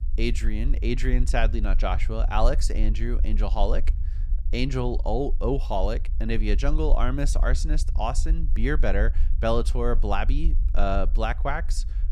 Adrian, Adrian, sadly not Joshua, Alex, Andrew, Angel Holic, Angel O Holic, Anivia Jungle, Armis, Arsonist, Austin, Beer Better, Bellator, Blabby, uh, Blackwax,